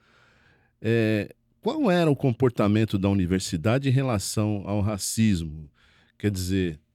é, qual era o comportamento da universidade em relação ao racismo? Quer dizer,